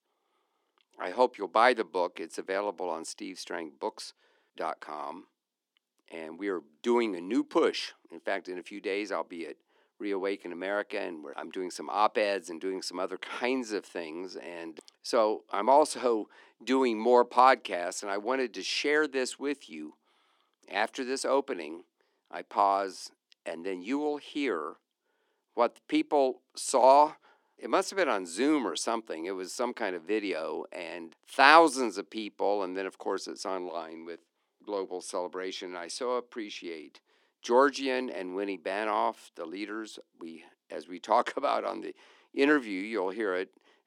I hope you'll buy the book. It's available on SteveStrangBooks.com, and we are doing a new push. In fact, in a few days, I'll be at Reawaken America, and I'm doing some op eds and doing some other kinds of things. and so I'm also doing more podcasts and I wanted to share this with you. After this opening, I pause and then you will hear what people saw. It must have been on Zoom or something. It was some kind of video and thousands of people and then of course it's online with global celebration. And I so appreciate Georgian and Winnie Banoff, the leaders we as we talk about on the interview, you'll hear it.